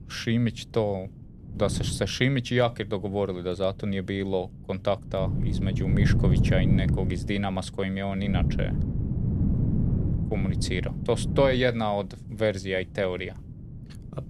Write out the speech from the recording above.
Šimić to, da se, se Šimić i Jakir dogovorili da zato nije bilo kontakta između Miškovića i nekog iz Dinama s kojim je on inače komunicirao. To, to je jedna od verzija i teorija. A,